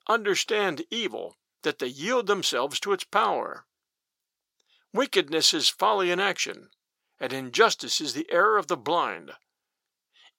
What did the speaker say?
understand evil that they yield themselves to its power. Wickedness is folly in action, and injustice is the error of the blind.